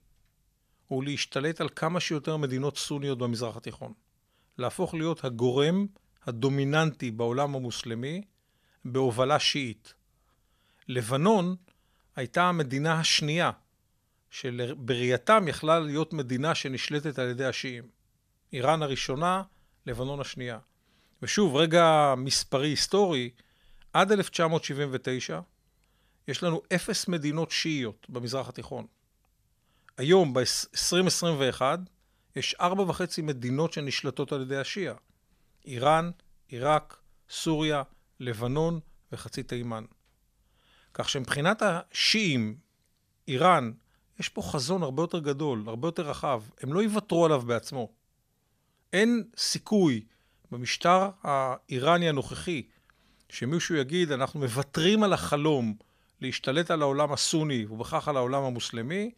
הוא להשתלט על כמה שיותר מדינות סוניות במזרח התיכון. להפוך להיות הגורם הדומיננטי בעולם המוסלמי בהובלה שיעית. לבנון הייתה המדינה השנייה. שבראייתם יכלה להיות מדינה שנשלטת על ידי השיעים. איראן הראשונה, לבנון השנייה. ושוב, רגע מספרי היסטורי, עד 1979 יש לנו אפס מדינות שיעיות במזרח התיכון. היום, ב-2021, יש ארבע וחצי מדינות שנשלטות על ידי השיעה. איראן, עיראק, סוריה, לבנון וחצי תימן. כך שמבחינת השיעים, איראן, יש פה חזון הרבה יותר גדול, הרבה יותר רחב, הם לא יוותרו עליו בעצמו. אין סיכוי במשטר האיראני הנוכחי שמישהו יגיד, אנחנו מוותרים על החלום להשתלט על העולם הסוני ובכך על העולם המוסלמי,